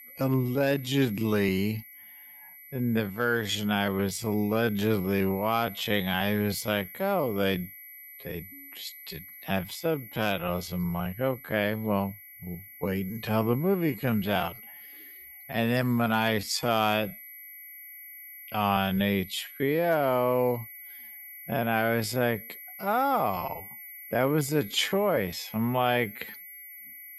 allegedly in the version I was allegedly watching, I was like, oh, they, they just didn't have subtitles. I'm like, okay, well, well, wait until the movie comes out. And then when I saw it on HBO, and I was like, oh, that was a choice. I'm like,